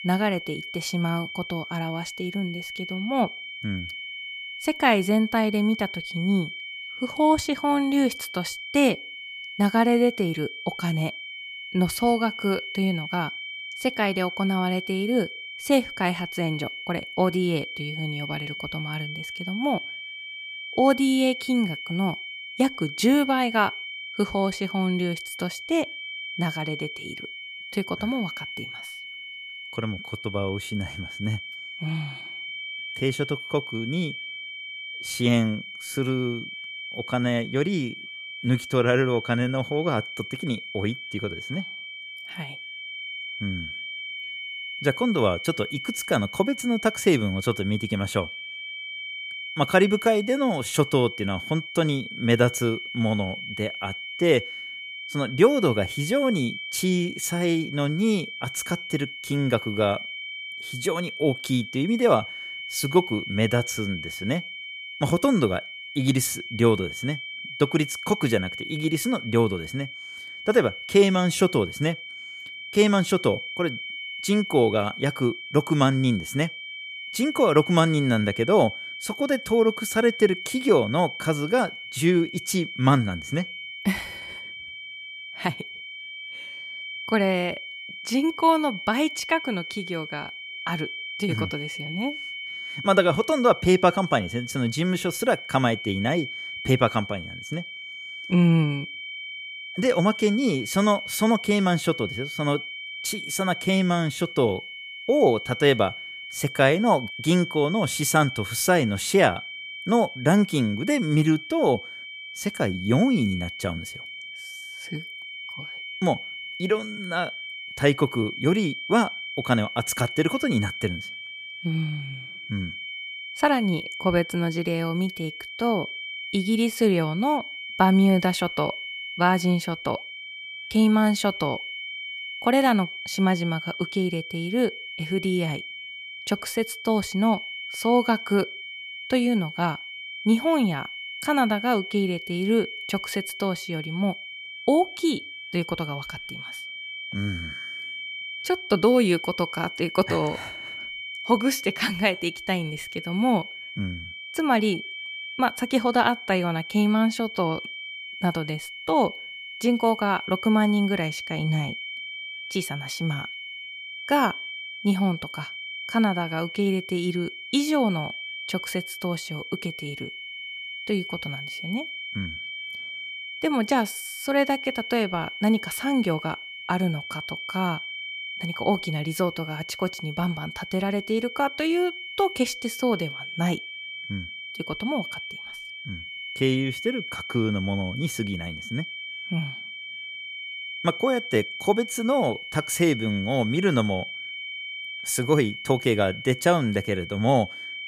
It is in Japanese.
流れていってしまうことを表しているんですけども、うん、世界全体で見たときに、不法資本流出として流れ出ているお金の総額というのが、世界で行われている政府開発援助、これ ODA というふうに呼ばれることもあるんですけども、ODA 金額の約10倍が不法資本流出として、流れ出ている、ということも分かっています。これも言葉を失いますね。うん、低所得国に、支援する、お金より、抜き取られるお金の方が圧倒的に多いっていうことですね。はいうん、じゃあ、今度は、ちょっといくつかの個別のタク成分をちょっと見ていきましょう。まあ、カリブ海での諸島っていうのは本当に目立つものであってその領土が非常に小さいのに扱ってる金額が非常に大きいという意味ではすごく目立つんですね、まあ、ほとんどがイギリス領土ですね独立国じゃなくてイギリスの領土ですね例えばケイマン諸島ですねケイマン諸島これ人口が約6万人ですね人口は6万人なんだけどそこで登録されてる企業の数が11万なんですね。はい。これ、人口の倍近くの企業があるっていうことですよね、うん。まあだからほとんどはペーパーカンパニーですね。その事務所すら構えていないペーパーカンパニーなんですね。うん、で、おまけにそのそのケイマン諸島ですよ。その小さなケイマン諸島を例えば。世界の銀行の資産と負債のシェアのランキングで見ると世界4位になっちゃうんですよ。すっごい。もういろんな大国よりはお金を扱ってることになってるんですよ。うん,、うん。さらに個別の事例を見ていくとイギリス領のバミューダ諸島、バージン諸島、ケイマン諸島、これらの島々が受け入れている FDI、直接投資の総額というのが日本やカナダが受け入れている直接投資よりも大きいということが分かっています。うん、ちょっとどういうことかということをほぐして考えていきたいんですけども、うん、つまり、まあ、先ほどあったようなケイマン諸島などですと人口が6万人ぐらいしかいない小さな島が日本とかカナダが受け入れている以上の直接投資を受けているということなんですよね。うん、でもじゃあそれだけ例えば何か産業があるのかとか、何か大きなリゾートがあちこちにバンバン建てられているかというと、決してそうではない、うん、ということもわかっています。うん、経由している架空のものに過ぎないんですね。うん、まあこうやって個別のタ成分を見るのも、すごい統計が出ちゃうんだけれども